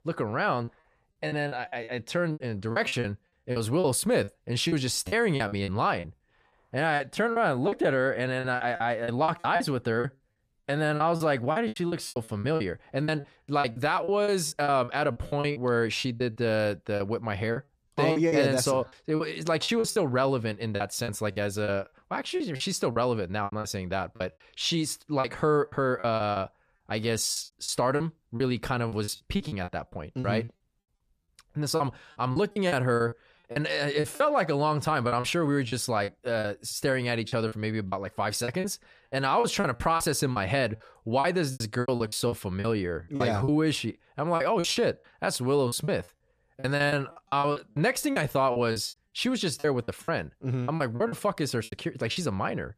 looking around, and then I, I turned in a direction. It was Will Smith and she was just staring at me in line. And I turned around and looked at her and then I I, I locked eyes with her. And then I was like, why does she look so familiar? And then like that was um, at a point where she did the the whip my hair. Thing, oh yeah, yeah. And yeah that's so a- it was like she was still relevant in that sense, like as a well actually she's still relevant now. I'm not saying that, but she's like her her uh, I guess stardom really kind of was peaking at that point, mm-hmm. right? And so I'm I'm looking at her. And it felt like a long time, but I'm sure we were just like uh, staring at each other for maybe about like five seconds. And I was trying to process in my head, why does this girl look so familiar? Like, yeah. who is she? I'm like, oh shit, that's Willow Smith. And then I w- next thing I thought was she was just there with a friend. Mm-hmm. I'm like, where the fuck is her security? Like, she's a minor.